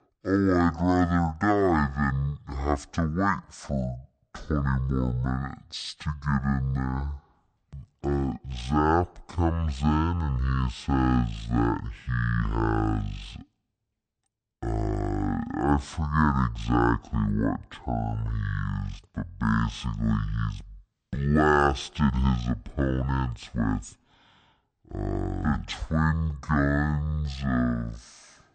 oh, I'd rather die than have to wait for 20 more minutes to get in there. Uh, Zap comes in, and he says that he has. Uh, I forget exactly what term he used, but basically, he's blasted his opponents with uh, the twin guns of